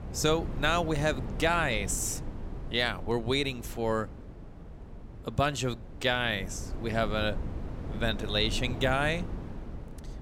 So now we have guys. Yeah, we're waiting for a bunch of guys. We have a ventilation guy.